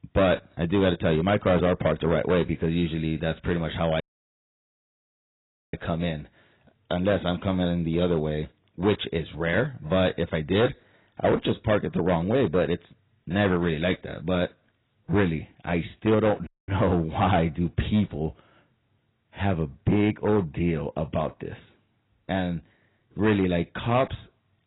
But I do got to tell you, my cars are parked the right way because usually that's pretty much how I come in, unless I'm coming in the other way, which is rare. But if I did, I would just park it the wrong way. But it's never really like that. But really i still don't know why do people have a big ordeal about this and really like cops